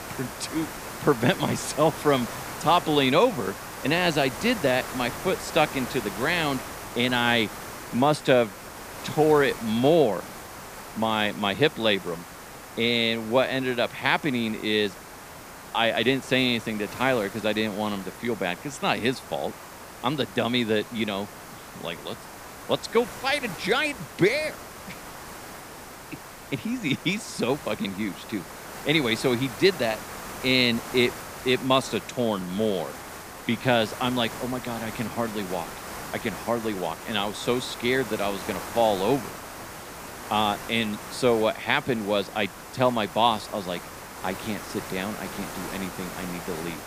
to prevent myself from toppling over. And as I did that, my foot stuck into the ground and I must have tore it more my, my hip labrum. And what ended up happening is I, I didn't say anything to Tyler because I didn't want him to feel bad because it's not his fault. I'm the dummy that you know, like let's let's go fight a giant bear. and he's, he's so fucking huge too anyway so he did that and it it must have torn more because i'm like oh my god i can hardly walk i can hardly walk and i was so scared that i was going to fall over uh, and so what happened was i tell my boss i was like i can't sit down i can't do anything i need to